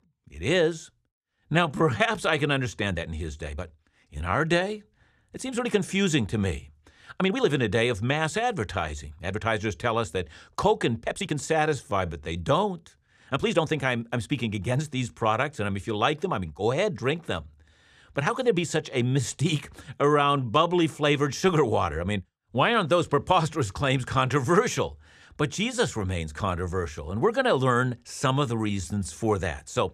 it is. Now, perhaps I can understand that in his day, but in our day, it seems really confusing to me. I mean, we live in a day of mass advertising. Advertisers tell us that Coke and Pepsi can satisfy, but they don't. And please don't think I'm, I'm speaking against these products. And I mean, if you like them, I mean, go ahead, drink them. But how can there be such a mystique around bubbly flavored sugar water? I mean, why aren't those preposterous claims controversial? But Jesus remains controversial, and we're going to learn some of the reasons for that. So